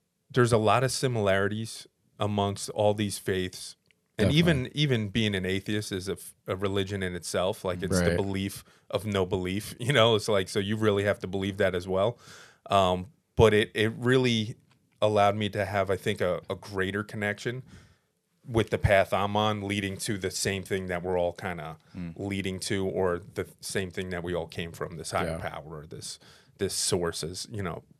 there's a lot of similarities amongst all these faiths and Definitely. even even being an atheist is a, a religion in itself like it's right. the belief of no belief you know it's like so you really have to believe that as well um, but it it really allowed me to have I think a, a greater connection with the path I'm on leading to the same thing that we're all kind of mm. leading to or the same thing that we all came from, this higher yeah. power, this this source as you know